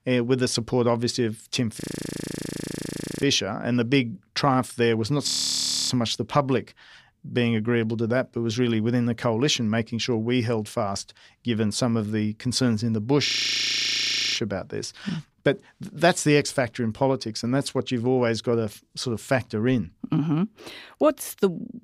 uh, with the support, obviously, of Tim Fisher. And the big triumph there was not so much the public being agreeable to that, but was really within the coalition making sure we held fast given some of the concerns in the bush about this. Mm-hmm. But th- that's the X factor in politics, and that's what you've always got to f- sort of factor in. Mm-hmm. What's the,